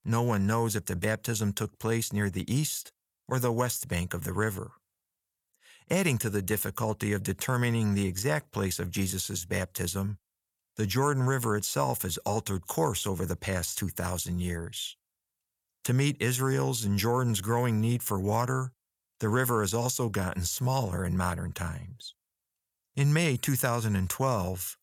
no one knows if the baptism took place near the east or the west bank of the river. Adding to the difficulty of determining the exact place of Jesus' baptism, the Jordan River itself has altered course over the past 2,000 years. To meet Israel's and Jordan's growing need for water, the river has also gotten smaller in modern times. In May 2012,